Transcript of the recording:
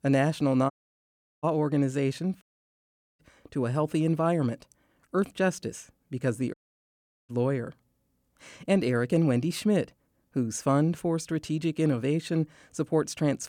a national nonprofit law organization fighting right to a healthy environment. Earth Justice, because the good lawyer. And Eric and Wendy Schmidt whose fund for strategic innovation supports